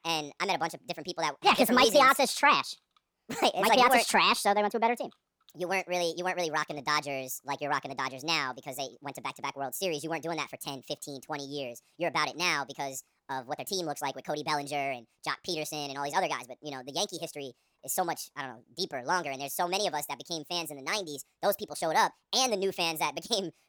And I met a bunch of different people that yeah, because Mike reasons. Piazza's trash, right? It's Mike like Piazza's were- trash, so they went to a better team you weren't really you weren't really rocking the dodgers like you're rocking the dodgers now because they went to back-to-back world series you weren't doing that for 10, 15, 20 years you're about it now because of what their team looks like with Cody Bellinger and Jock Peterson and all these other guys but you know the yankee history is so much i don't know deeper longer and there's so many of us that became fans in the 90s those people showed up and the new fans that became